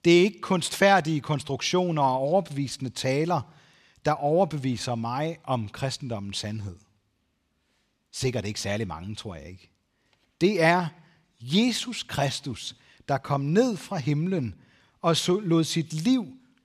Det er ikke kunstfærdige konstruktioner og overbevisende taler, der overbeviser mig om Kristendommens sandhed. Sikkert ikke særlig mange tror jeg ikke. Det er Jesus Kristus, der kom ned fra himlen og så lod sit liv